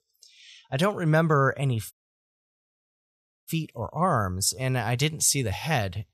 I don't remember any feet or arms, and I didn't see the head.